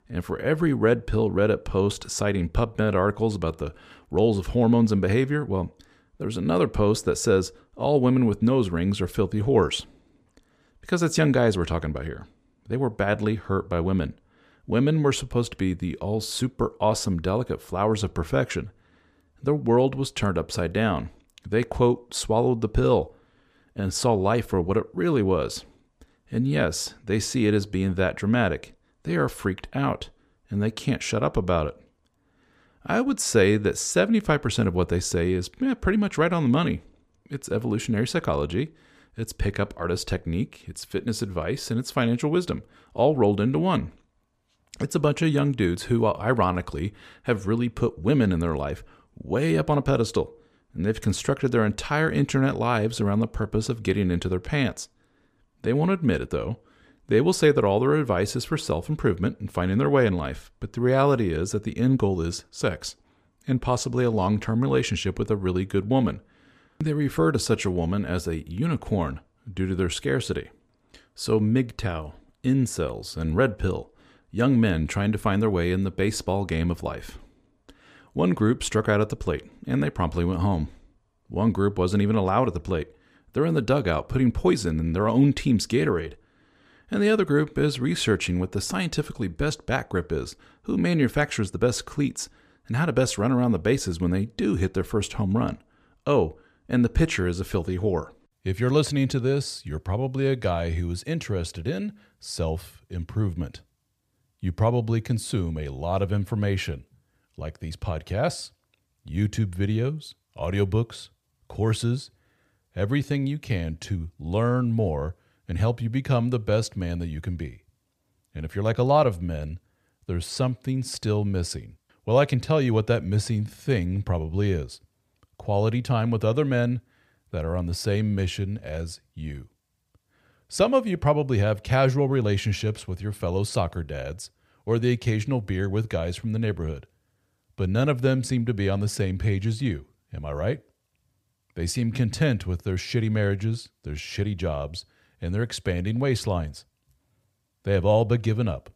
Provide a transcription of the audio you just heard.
And for every red pill Reddit post citing PubMed articles about the roles of hormones and behavior, well, there's another post that says all women with nose rings are filthy whores. Because it's young guys we're talking about here. They were badly hurt by women. Women were supposed to be the all super awesome, delicate flowers of perfection. Their world was turned upside down. They, quote, swallowed the pill and saw life for what it really was. And yes, they see it as being that dramatic. They are freaked out and they can't shut up about it. I would say that 75% of what they say is yeah, pretty much right on the money. It's evolutionary psychology, it's pickup artist technique, it's fitness advice, and it's financial wisdom, all rolled into one. It's a bunch of young dudes who, ironically, have really put women in their life. Way up on a pedestal, and they've constructed their entire internet lives around the purpose of getting into their pants. They won't admit it, though. They will say that all their advice is for self improvement and finding their way in life, but the reality is that the end goal is sex, and possibly a long term relationship with a really good woman. They refer to such a woman as a unicorn due to their scarcity. So, MGTOW, incels, and red pill, young men trying to find their way in the baseball game of life. One group struck out at the plate and they promptly went home. One group wasn't even allowed at the plate. They're in the dugout putting poison in their own team's Gatorade. And the other group is researching what the scientifically best back grip is, who manufactures the best cleats, and how to best run around the bases when they do hit their first home run. Oh, and the pitcher is a filthy whore. If you're listening to this, you're probably a guy who is interested in self improvement. You probably consume a lot of information. Like these podcasts, YouTube videos, audiobooks, courses, everything you can to learn more and help you become the best man that you can be. And if you're like a lot of men, there's something still missing. Well, I can tell you what that missing thing probably is quality time with other men that are on the same mission as you. Some of you probably have casual relationships with your fellow soccer dads or the occasional beer with guys from the neighborhood. But none of them seem to be on the same page as you. Am I right? They seem content with their shitty marriages, their shitty jobs, and their expanding waistlines. They have all but given up.